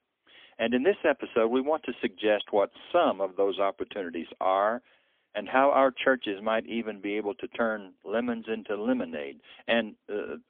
And in this episode, we want to suggest what some of those opportunities are and how our churches might even be able to turn lemons into lemonade and